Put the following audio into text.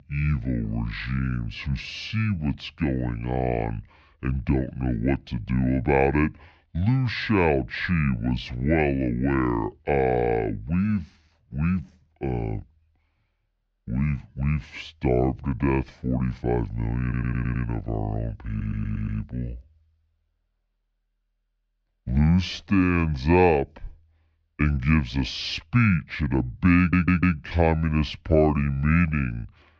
evil regimes who see what's going on and don't know what to do about it lu shaoqi was well aware uh, we've we've uh, we've we've starved to death 45 million of our own people lu stands up and gives a speech at a big communist party meeting